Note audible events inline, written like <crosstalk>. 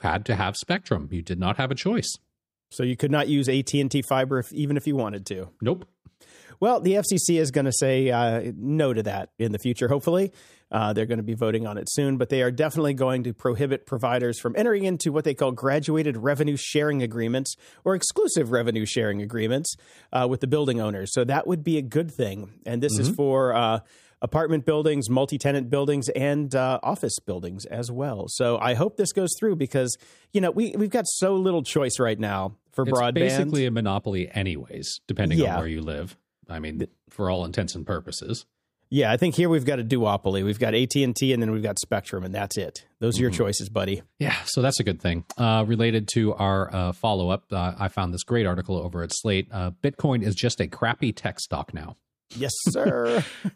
had to have Spectrum. You did not have a choice so you could not use at&t fiber, if, even if you wanted to. nope. well, the fcc is going to say uh, no to that in the future, hopefully. Uh, they're going to be voting on it soon, but they are definitely going to prohibit providers from entering into what they call graduated revenue sharing agreements or exclusive revenue sharing agreements uh, with the building owners. so that would be a good thing. and this mm-hmm. is for uh, apartment buildings, multi-tenant buildings, and uh, office buildings as well. so i hope this goes through because, you know, we, we've got so little choice right now. For it's broadband. It's basically a monopoly, anyways, depending yeah. on where you live. I mean, for all intents and purposes. Yeah, I think here we've got a duopoly. We've got ATT and then we've got Spectrum, and that's it. Those are mm-hmm. your choices, buddy. Yeah, so that's a good thing. Uh, related to our uh, follow up, uh, I found this great article over at Slate. Uh, Bitcoin is just a crappy tech stock now. Yes, sir. <laughs>